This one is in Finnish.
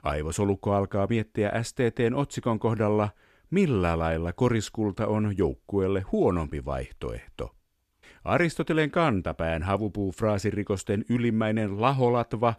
aivosolukko alkaa miettiä STTn otsikon kohdalla – millä lailla koriskulta on joukkueelle huonompi vaihtoehto. Aristoteleen kantapään havupuufraasirikosten ylimmäinen laholatva